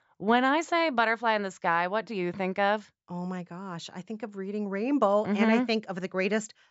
When I say butterfly in the sky, what do you think of? Oh my gosh, I think of reading Rainbow, mm-hmm. and I think of the greatest